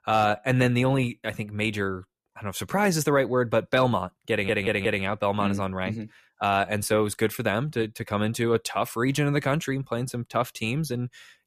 and then the only I think major I don't know. if Surprise is the right word, but Belmont getting out. Belmont mm-hmm, is on rank, mm-hmm. uh, and so it was good for them to to come into a tough region of the country and playing some tough teams, and